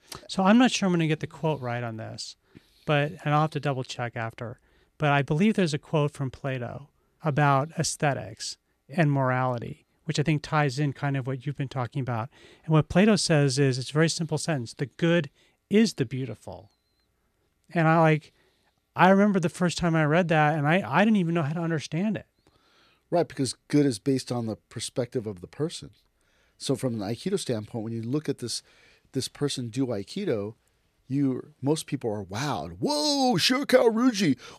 So I'm not sure I'm going to get the quote right on this, but and I'll have to double check after. But I believe there's a quote from Plato about aesthetics and morality, which I think ties in kind of what you've been talking about. And what Plato says is it's a very simple sentence: the good is the beautiful. And I like, I remember the first time I read that, and I I didn't even know how to understand it. Right, because good is based on the perspective of the person. So, from an Aikido standpoint, when you look at this, this person do Aikido, you most people are wow, whoa, Shurikai Ruji,